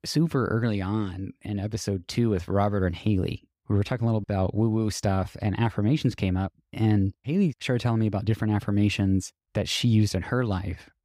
super early on in episode two with Robert and Haley. We were talking a little about woo-woo stuff and affirmations came up and Haley started telling me about different affirmations that she used in her life.